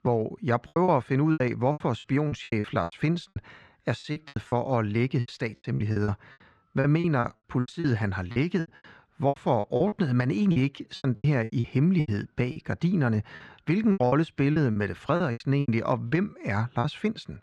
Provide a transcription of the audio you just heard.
hvor jeg prøver at finde ud af, hvorfor spionchef Lars Finsen er sigtet for at lægge statshemmeligheder. Hvad mener politiet, han har lægget? Hvorfor ordnede man egentlig ikke sådan det her i hemmelighed bag gardinerne? Hvilken rolle spillede Mette Frederiksen egentlig, og hvem er Lars Finsen?